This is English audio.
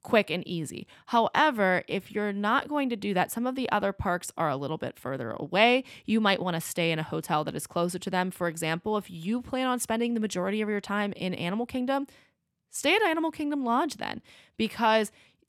quick and easy. However, if you're not going to do that, some of the other parks are a little bit further away. You might want to stay in a hotel that is closer to them. For example, if you plan on spending the majority of your time in Animal Kingdom, stay at animal kingdom lodge then because